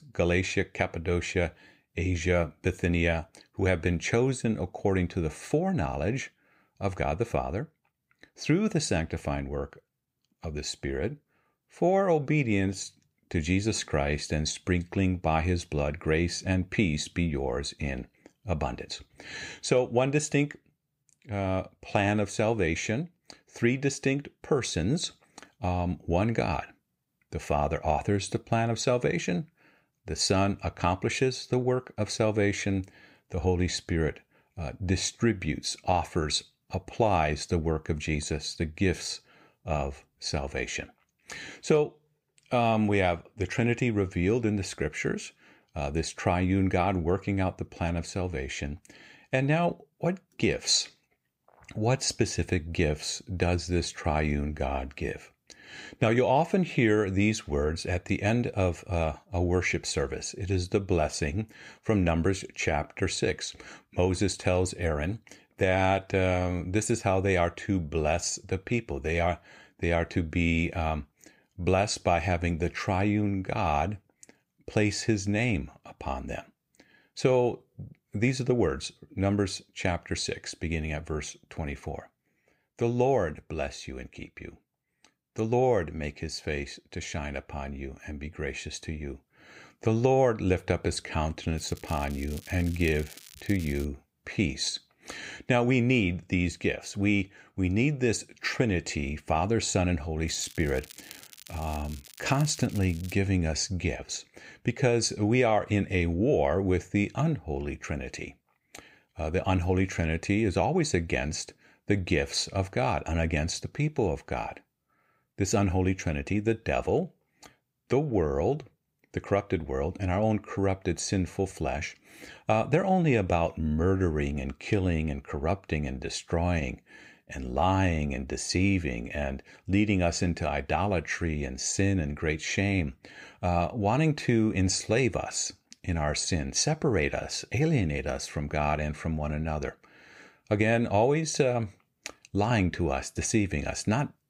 Galatia, Cappadocia, Asia, Bithynia, who have been chosen according to the foreknowledge of God the Father, through the sanctifying work of the Spirit, for obedience to Jesus Christ and sprinkling by his blood, grace, and peace be yours in. Abundance. So, one distinct uh, plan of salvation, three distinct persons, um, one God. The Father authors the plan of salvation, the Son accomplishes the work of salvation, the Holy Spirit uh, distributes, offers, applies the work of Jesus, the gifts of salvation. So, um, we have the Trinity revealed in the scriptures. Uh, this triune God working out the plan of salvation. And now, what gifts, what specific gifts does this triune God give? Now, you'll often hear these words at the end of uh, a worship service. It is the blessing from Numbers chapter 6. Moses tells Aaron that um, this is how they are to bless the people. They are, they are to be um, blessed by having the triune God place his name upon them so these are the words numbers chapter 6 beginning at verse 24 the lord bless you and keep you the lord make his face to shine upon you and be gracious to you the lord lift up his countenance upon you and give to you peace now we need these gifts we we need this trinity father son and holy spirit um, constantly giving us gifts because we are in a war with the unholy trinity. Uh, the unholy trinity is always against the gifts of God and against the people of God. This unholy trinity, the devil, the world, the corrupted world and our own corrupted, sinful flesh, uh, they're only about murdering and killing and corrupting and destroying and lying and deceiving and leading us into idolatry and sin and great shame, uh, wanting to enslave us in our sin, separate us, alienate us from God and from one another. Again, always uh, lying to us, deceiving us, not